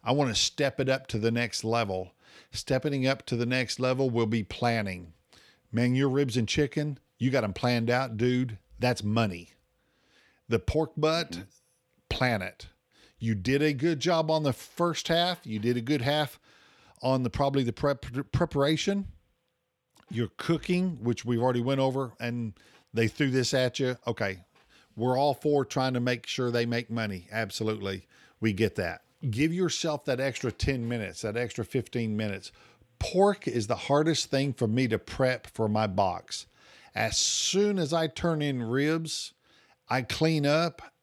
I want to step it up to the next level. Stepping up to the next level will be planning. Man your ribs and chicken. you got them planned out, dude. that's money. The pork butt mm-hmm. planet. You did a good job on the first half. You did a good half on the probably the prep preparation your cooking which we've already went over and they threw this at you okay we're all for trying to make sure they make money absolutely we get that give yourself that extra 10 minutes that extra 15 minutes pork is the hardest thing for me to prep for my box as soon as i turn in ribs i clean up